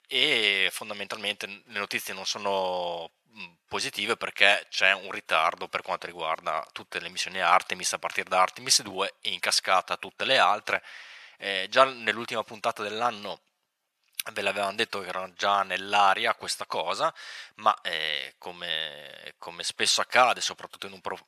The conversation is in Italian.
e fondamentalmente le notizie non sono positive perché c'è un ritardo per quanto riguarda tutte le missioni Artemis, a partire da Artemis 2 e in cascata tutte le altre eh, già nell'ultima puntata dell'anno Ve l'avevano detto che era già nell'aria questa cosa, ma eh, come, come spesso accade, soprattutto in un pro-